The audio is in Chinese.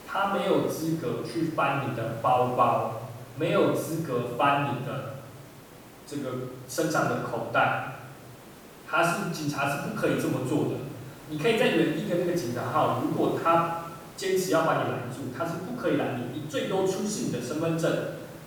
他没有资格去翻你的包包，没有资格翻你的这个身上的口袋。他是警察是不可以这么做的。你可以在原地跟那个警察号，如果他坚持要把你拦住，他是不可以拦你。你最多出示你的身份证